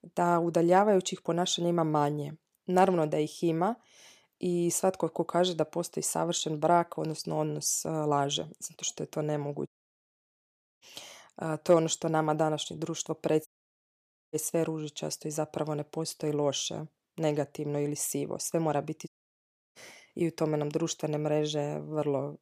da udaljavajućih ponašanja ima manje. Naravno da ih ima i svatko ko kaže da postoji savršen brak, odnosno odnos laže, zato što je to nemoguće To je ono što nama današnje društvo predstavlja, je sve ružičasto i zapravo ne postoji loše, negativno ili sivo. Sve mora biti i u tome nam društvene mreže vrlo